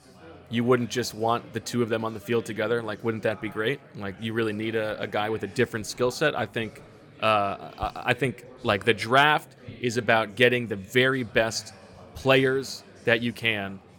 you wouldn't just want the two of them on the field together. Like, wouldn't that be great? Like, you really need a, a guy with a different skill set. I think. Uh, I think like the draft is about getting the very best players that you can